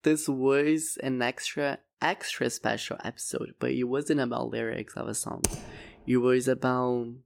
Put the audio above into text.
this was an extra, extra special episode. But it wasn't about lyrics of a song. It was about